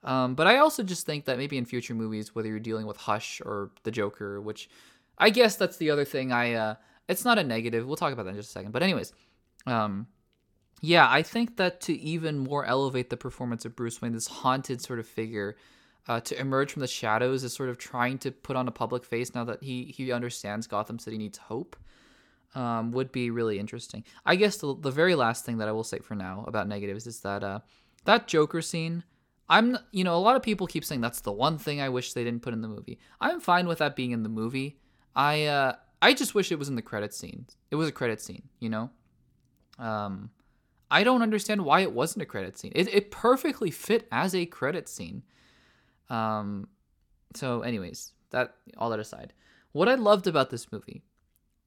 but I also just think that maybe in future movies whether you're dealing with Hush or The Joker which I guess that's the other thing I uh it's not a negative we'll talk about that in just a second but anyways um yeah I think that to even more elevate the performance of Bruce Wayne this haunted sort of figure uh to emerge from the shadows is sort of trying to put on a public face now that he he understands Gotham City needs hope um would be really interesting. I guess the, the very last thing that I will say for now about negatives is that uh that Joker scene, I'm not, you know, a lot of people keep saying that's the one thing I wish they didn't put in the movie. I'm fine with that being in the movie. I uh I just wish it was in the credit scene. It was a credit scene, you know? Um I don't understand why it wasn't a credit scene. It it perfectly fit as a credit scene. Um So, anyways, that all that aside. What I loved about this movie